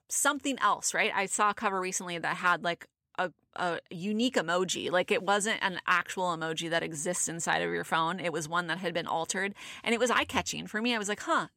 something else, right? I saw a cover recently that had like a, a unique emoji. Like it wasn't an actual emoji that exists inside of your phone. It was one that had been altered and it was eye catching for me. I was like, huh,